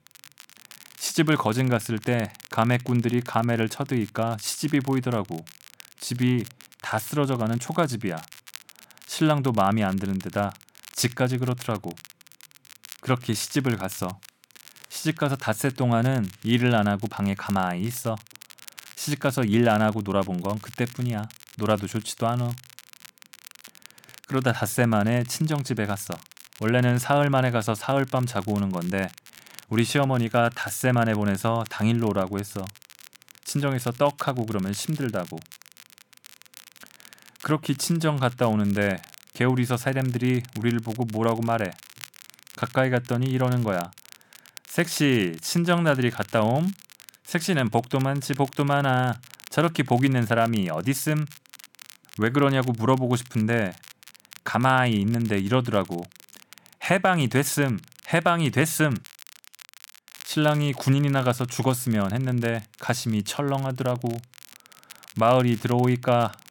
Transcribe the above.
시집을 거진 갔을 때 가매꾼들이 가매를 쳐드니까 시집이 보이더라고. 집이 다 쓰러져가는 초가집이야. 신랑도 마음이 안 드는 데다 집까지 그렇더라고. 그렇게 시집을 갔어. 시집가서 닷새 동안은 일을 안 하고 방에 가만히 있어. 시집가서 일안 하고 놀아본 건 그때뿐이야 놀아도 좋지도 않아 그러다 닷새 만에 친정집에 갔어 원래는 사흘 만에 가서 사흘 밤 자고 오는 건데 우리 시어머니가 닷새 만에 보내서 당일로 라고 했어 친정에서 떡 하고 그러면 힘들다고 그렇게 친정 갔다 오는데 개울이서 세람들이 우리를 보고 뭐라고 말해 가까이 갔더니 이러는 거야 섹시 친정 나들이 갔다 옴 색시는 복도 많지, 복도 많아. 저렇게 복 있는 사람이 어딨음? 왜 그러냐고 물어보고 싶은데, 가만히 있는데 이러더라고. 해방이 됐음, 해방이 됐음. 신랑이 군인이 나가서 죽었으면 했는데, 가심이 철렁하더라고. 마을이 들어오니까